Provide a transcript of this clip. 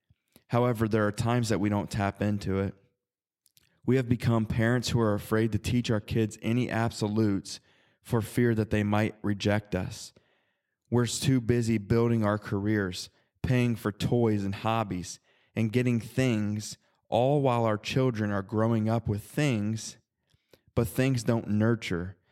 However, there are times that we don't tap into it. We have become parents who are afraid to teach our kids any absolutes for fear that they might reject us. We're too busy building our careers, paying for toys and hobbies, and getting things all while our children are growing up with things. But things don't nurture,